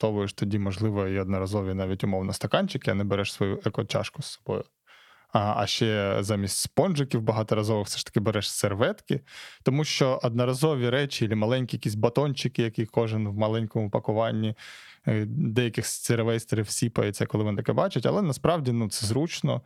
тоді, можливо, і одноразові навіть умовно стаканчики, а не береш свою еко-чашку з собою. А, а ще замість спонжиків багаторазових все ж таки береш серветки, тому що одноразові речі або маленькі якісь батончики, які кожен в маленькому пакуванні деяких сервейстерів сіпається, коли вони таке бачать, але насправді ну, це зручно.